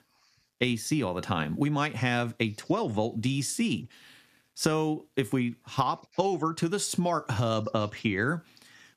AC all the time. We might have a 12 volt DC. So if we hop over to the smart hub up here,